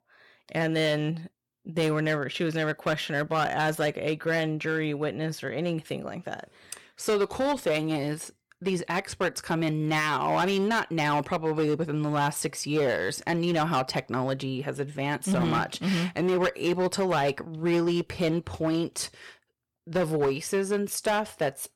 And then they were never, she was never questioned or bought as like a grand jury witness or anything like that. So the cool thing is these experts come in now. I mean not now, probably within the last 6 years. And you know how technology has advanced mm-hmm, so much mm-hmm. and they were able to like really pinpoint the voices and stuff that's